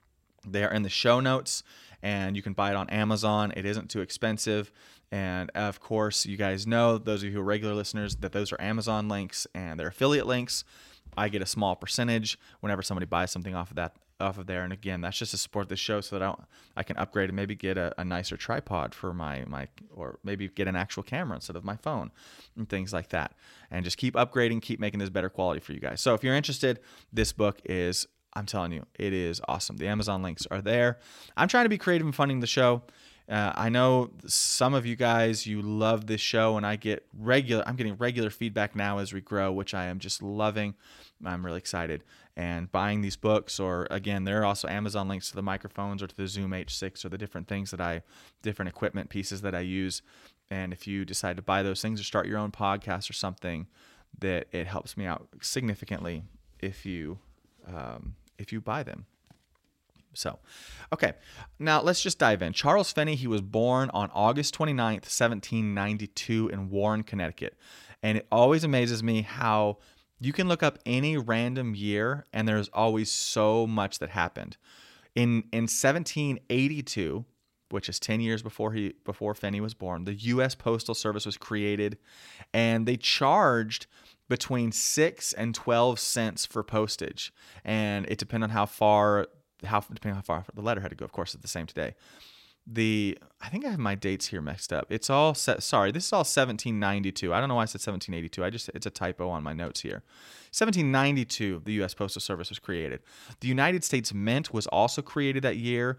they are in the show notes and you can buy it on amazon it isn't too expensive and of course you guys know those of you who are regular listeners that those are amazon links and they're affiliate links i get a small percentage whenever somebody buys something off of that off of there and again that's just to support the show so that I, I can upgrade and maybe get a, a nicer tripod for my, my or maybe get an actual camera instead of my phone and things like that and just keep upgrading keep making this better quality for you guys so if you're interested this book is I'm telling you, it is awesome. The Amazon links are there. I'm trying to be creative in funding the show. Uh, I know some of you guys you love this show, and I get regular. I'm getting regular feedback now as we grow, which I am just loving. I'm really excited. And buying these books, or again, there are also Amazon links to the microphones or to the Zoom H6 or the different things that I, different equipment pieces that I use. And if you decide to buy those things or start your own podcast or something, that it helps me out significantly. If you um, if you buy them. So, okay. Now let's just dive in. Charles Fenny, he was born on August 29th, 1792 in Warren, Connecticut. And it always amazes me how you can look up any random year and there's always so much that happened. In in 1782, which is 10 years before he before Fenny was born, the US Postal Service was created and they charged between six and twelve cents for postage, and it depend on how far, how, depending on how far the letter had to go. Of course, it's the same today. The I think I have my dates here mixed up. It's all set, sorry. This is all seventeen ninety two. I don't know why I said seventeen eighty two. I just it's a typo on my notes here. Seventeen ninety two, the U.S. Postal Service was created. The United States Mint was also created that year.